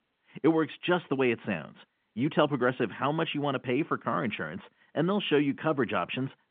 It works just the way it sounds. You tell Progressive how much you want to pay for car insurance, and they'll show you coverage options